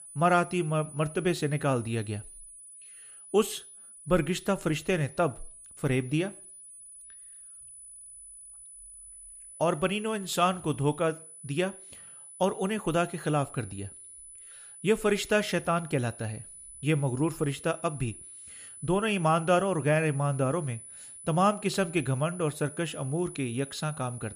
مراتی مرتبے سے نکال دیا گیا اس برگشتہ فرشتے نے تب فریب دیا اور بنین و انسان کو دھوکہ دیا اور انہیں خدا کے خلاف کر دیا یہ فرشتہ شیطان کہلاتا ہے یہ مغرور فرشتہ اب بھی دونوں ایمانداروں اور غیر ایمانداروں میں تمام قسم کے گھمنڈ اور سرکش امور کے یکساں کام